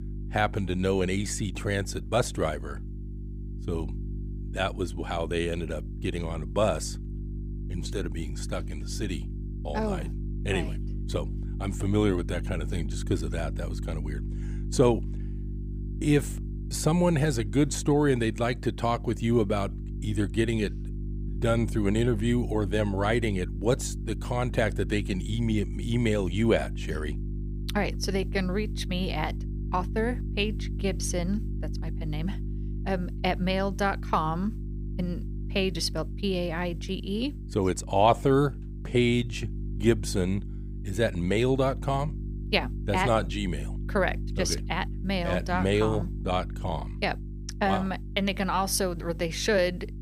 happened to know an AC Transit bus driver. So that was how they ended up getting on a bus instead of being stuck in the city all oh, night. Anyway, right. so I'm familiar with that kind of thing just because of that. That was kind of weird. So if someone has a good story and they'd like to talk with you about either getting it, done through an interview or them writing it what's the contact that they can email, email you at sherry all right so they can reach me at author page gibson that's my pen name um at mail and page is spelled P-A-I-G-E. so it's author page gibson is that mail.com? yeah that's at, not gmail correct just okay. at mail at dot mail yep yeah. um wow. and they can also or they should